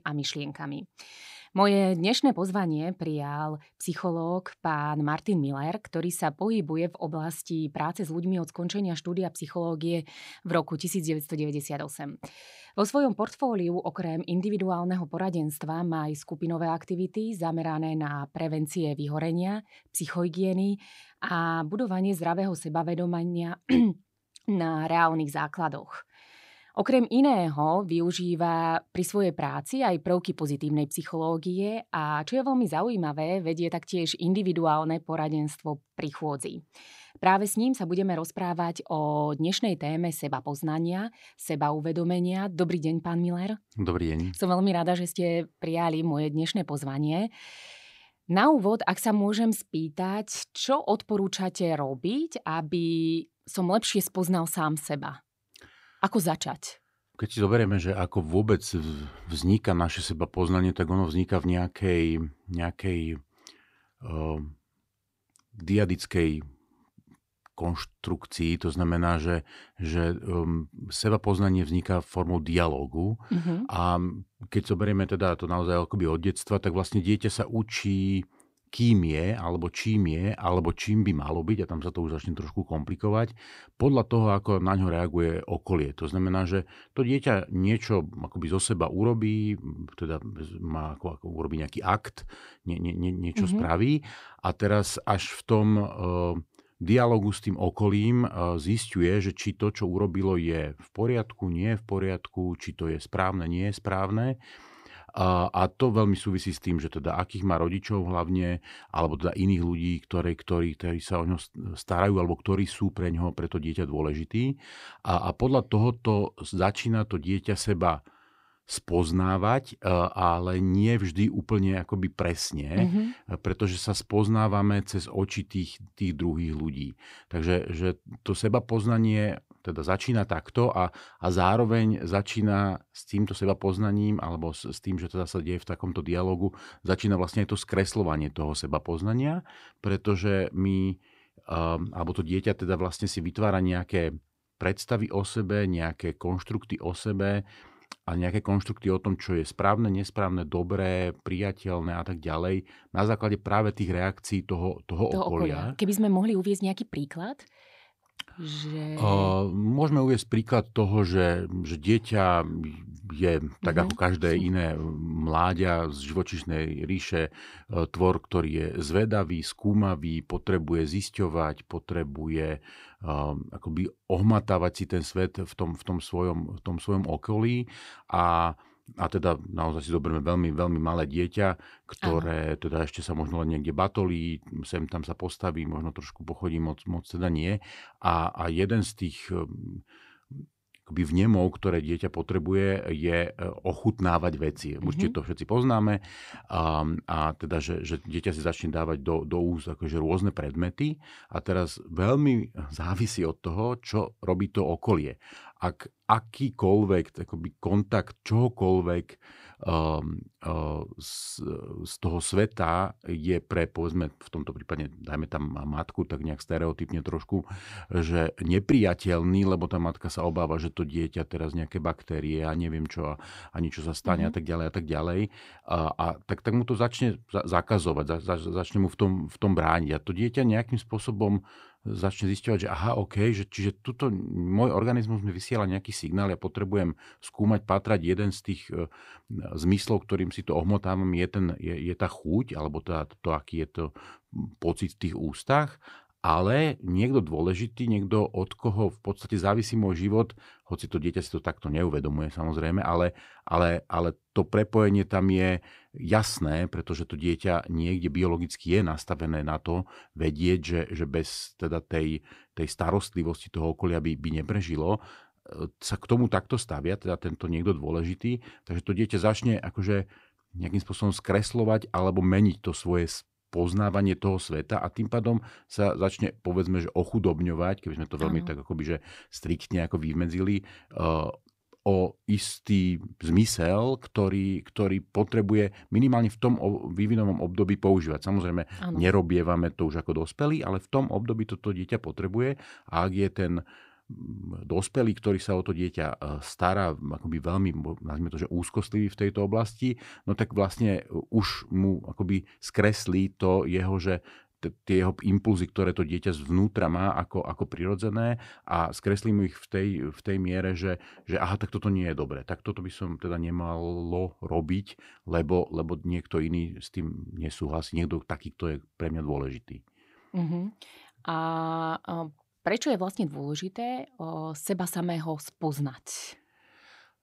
a myšlienkami. Moje dnešné pozvanie prijal psychológ pán Martin Miller, ktorý sa pohybuje v oblasti práce s ľuďmi od skončenia štúdia psychológie v roku 1998. Vo svojom portfóliu okrem individuálneho poradenstva má aj skupinové aktivity zamerané na prevencie vyhorenia, psychohygieny a budovanie zdravého sebavedomania na reálnych základoch. Okrem iného využíva pri svojej práci aj prvky pozitívnej psychológie a čo je veľmi zaujímavé, vedie taktiež individuálne poradenstvo pri chôdzi. Práve s ním sa budeme rozprávať o dnešnej téme seba poznania, seba uvedomenia. Dobrý deň, pán Miller. Dobrý deň. Som veľmi rada, že ste prijali moje dnešné pozvanie. Na úvod, ak sa môžem spýtať, čo odporúčate robiť, aby som lepšie spoznal sám seba? Ako začať? Keď si zoberieme, že ako vôbec vzniká naše seba poznanie, tak ono vzniká v nejakej, nejakej o, diadickej konštrukcii, to znamená, že, že um, sebapoznanie vzniká v formu dialogu mm-hmm. a keď zoberieme teda to naozaj akoby od detstva, tak vlastne dieťa sa učí, kým je, alebo čím je, alebo čím by malo byť a tam sa to už začne trošku komplikovať, podľa toho, ako na ňo reaguje okolie. To znamená, že to dieťa niečo akoby zo seba urobí, teda má ako, ako urobí nejaký akt, nie, nie, nie, niečo mm-hmm. spraví a teraz až v tom... Uh, dialogu s tým okolím zistuje, že či to, čo urobilo, je v poriadku, nie je v poriadku, či to je správne, nie je správne. A to veľmi súvisí s tým, že teda akých má rodičov hlavne, alebo teda iných ľudí, ktorí, ktorí, ktorí sa o ňo starajú, alebo ktorí sú pre ňo, pre to dieťa dôležití. A, a podľa tohoto začína to dieťa seba spoznávať, ale nie vždy úplne akoby presne, mm-hmm. pretože sa spoznávame cez oči tých, tých druhých ľudí. Takže že to seba poznanie teda začína takto a, a zároveň začína s týmto seba poznaním, alebo s, s tým, že teda sa deje v takomto dialogu začína vlastne aj to skreslovanie toho seba poznania, pretože my alebo to dieťa teda vlastne si vytvára nejaké predstavy o sebe, nejaké konštrukty o sebe a nejaké konštrukty o tom, čo je správne, nesprávne, dobré, priateľné a tak ďalej, na základe práve tých reakcií toho, toho, toho okolia. okolia. Keby sme mohli uvieť nejaký príklad. Že... Uh, môžeme uvieť príklad toho, že, že dieťa je, tak ako každé iné mláďa z živočíšnej ríše, tvor, ktorý je zvedavý, skúmavý, potrebuje zisťovať, potrebuje uh, akoby ohmatávať si ten svet v tom, v tom, svojom, v tom svojom okolí a a teda naozaj si zoberme veľmi, veľmi malé dieťa, ktoré Aha. teda ešte sa možno len niekde batolí, sem tam sa postaví, možno trošku pochodí, moc, moc teda nie. A, a jeden z tých kby vnemov, ktoré dieťa potrebuje, je ochutnávať veci. Určite uh-huh. to všetci poznáme. A teda, že, že dieťa si začne dávať do, do úz akože rôzne predmety. A teraz veľmi závisí od toho, čo robí to okolie ak akýkoľvek kontakt čohokoľvek uh, uh, z, z toho sveta je pre, povedzme, v tomto prípade, dajme tam matku, tak nejak stereotypne trošku, že nepriateľný, lebo tá matka sa obáva, že to dieťa teraz nejaké baktérie a neviem čo, a, a niečo sa stane mm. a tak ďalej a tak ďalej. Uh, a tak, tak mu to začne za- zakazovať, za- za- začne mu v tom, v tom brániť. A to dieťa nejakým spôsobom, začne zistiovať, že aha, ok, že, čiže tuto môj organizmus mi vysiela nejaký signál, a ja potrebujem skúmať, patrať jeden z tých uh, zmyslov, ktorým si to ohmotávam, je, ten, je, je tá chuť, alebo tá, to, aký je to pocit v tých ústach, ale niekto dôležitý, niekto, od koho v podstate závisí môj život, hoci to dieťa si to takto neuvedomuje samozrejme, ale, ale, ale to prepojenie tam je jasné, pretože to dieťa niekde biologicky je nastavené na to vedieť, že, že bez teda tej, tej, starostlivosti toho okolia by, by, neprežilo, sa k tomu takto stavia, teda tento niekto dôležitý, takže to dieťa začne akože nejakým spôsobom skreslovať alebo meniť to svoje poznávanie toho sveta a tým pádom sa začne, povedzme, že ochudobňovať, keby sme to veľmi mhm. tak akoby, že striktne ako vymedzili, uh, o istý zmysel, ktorý, ktorý potrebuje minimálne v tom vývinovom období používať. Samozrejme, ano. nerobievame to už ako dospelí, ale v tom období toto dieťa potrebuje. Ak je ten dospelý, ktorý sa o to dieťa stará, akoby veľmi nazvime to, že úzkostlivý v tejto oblasti, no tak vlastne už mu akoby skreslí to jeho, že T- tieho impulzy, ktoré to dieťa zvnútra má ako, ako prirodzené a skreslím ich v tej, v tej miere, že, že aha, tak toto nie je dobré. Tak toto by som teda nemalo robiť, lebo, lebo niekto iný s tým nesúhlasí. Niekto taký, kto je pre mňa dôležitý. Uh-huh. A, a prečo je vlastne dôležité o, seba samého spoznať?